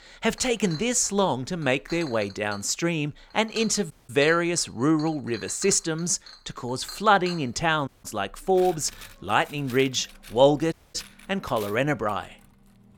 have taken this long to make their way downstream and into various rural river systems to cause flooding in towns like Forbes, Lightning Ridge, Wolgate, and Bry.